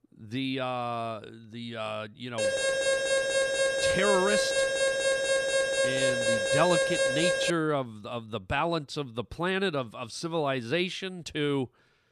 the uh, the uh, you know terrorist and the delicate nature of of the balance of the planet of of civilization to